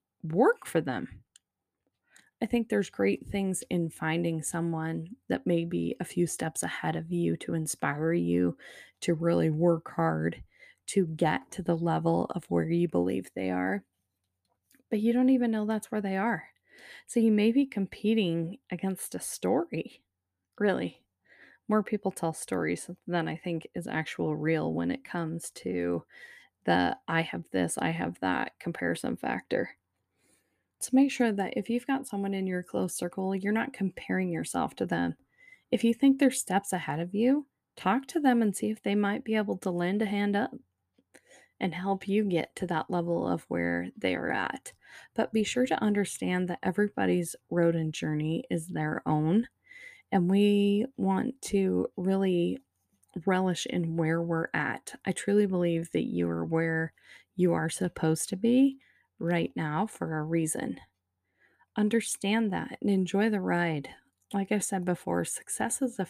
work for them. I think there's great things in finding someone that may be a few steps ahead of you to inspire you to really work hard to get to the level of where you believe they are, but you don't even know that's where they are. So you may be competing against a story, really more people tell stories than I think is actual real when it comes to the I have this I have that comparison factor. To so make sure that if you've got someone in your close circle, you're not comparing yourself to them. If you think they're steps ahead of you, talk to them and see if they might be able to lend a hand up and help you get to that level of where they're at. But be sure to understand that everybody's road and journey is their own. And we want to really relish in where we're at. I truly believe that you are where you are supposed to be right now for a reason. Understand that and enjoy the ride. Like I said before, success is a